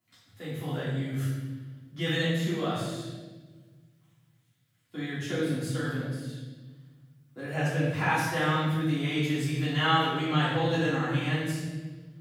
Thankful that you've given it to us. Through your chosen servants, that it has been passed down through the ages, even now, that we might hold it in our hands,